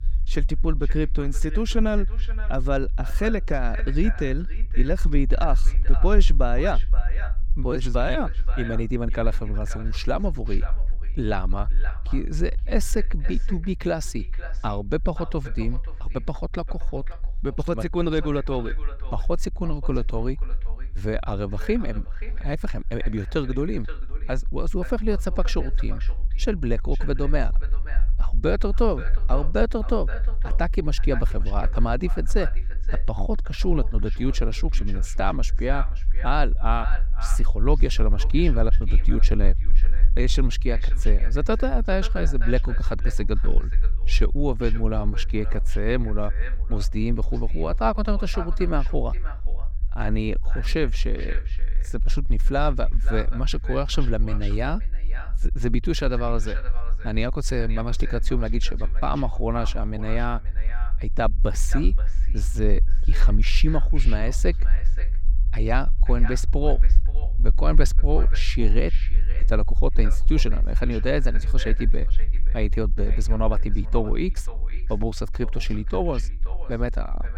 של טיפול בקריפטו אינסטיטושיונל, אבל החלק הריטל ילך וידעך, ופה יש בעיה. פה יש בעיה. בעיה. אם אני הייתי מנכ"ל החברה זה מושלם עבורי. למה? כי זה עסק B2B קלאסי. הרבה פחות עובדים, הרבה פחות לקוחות. ופחות סיכון אומרת, רגולטורי. פחות סיכון רגולטורי, והרווחים הם, להפך, הם, הם, הם יותר גדולים. אז הוא, אז הוא הופך להיות ספק שירותים של בלק בלקרוק ודומה. הרבה יותר טוב, הרבה יותר טוב. אתה כמשקיע בחברה, אתה מעדיף את זה. אתה פחות קשור לתנודתיות של השוק, שמן הסתם משפיעה על הפסיכולוגיה של המשקיעים ועל התנודתיות שלהם. יש של למשקיעי הקצה, אז אתה יודע, יש לך איזה בלקרוק אחד כזה גדול. שהוא עובד מול המשקיעי קצה, מול המוסדיים וכו' וכו', אתה קונטנות השירותים מאחורה. אני חושב שזה פשוט נפלא, ו- ומה שקורה עכשיו למניה, זה, זה ביטוי של הדבר הזה. אני רק רוצה ממש לקראת סיום להגיד שבפעם האחרונה שהמניה הייתה בשיא, זה כי 50% מהעסק היה כהן בייס פרו, וכהן בייס פרו שירת את הלקוחות האינסטיטיושנל. איך אני יודע את זה? אני זוכר שהייתי ב... הייתי עוד בזמנו עבדתי ב איקס, בבורסת קריפטו של e אז באמת